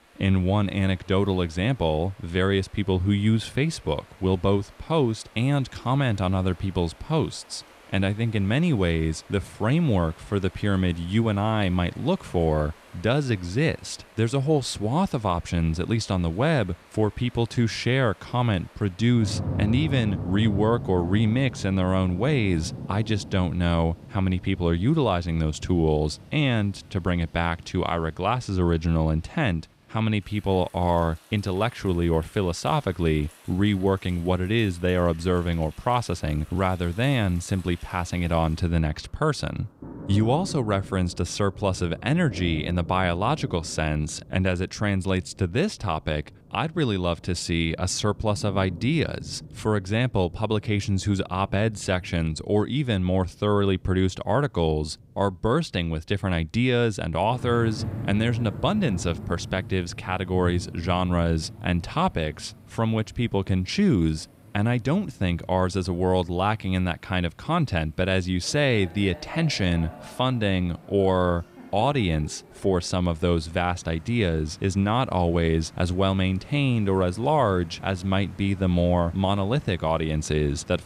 In one anecdotal example, various people who use Facebook will both post and comment on other people's posts. And I think in many ways, the framework for the pyramid you and I might look for does exist. There's a whole swath of options, at least on the web, for people to share, comment, produce, and even rework or remix in their own ways. I just don't know how many people are utilizing those tools. And to bring it back to Ira Glass's original intent, how many people are intellectually or philosophically reworking what it is they are observing or processing rather than simply passing it on to the next person? You also referenced a surplus of energy in the biological sense, and as it translates to this topic, I'd really love to see a surplus of ideas. For example, publications whose op ed sections or even more thoroughly produced articles are bursting with different ideas and authors, and there's an abundance of perspectives, categories, genres, and topics from which people can choose. And I don't think ours is a world lacking in that kind of content. But as you say, the attention, funding, or audience for some of those vast ideas is not always as well maintained or as large as might be the more monolithic audiences that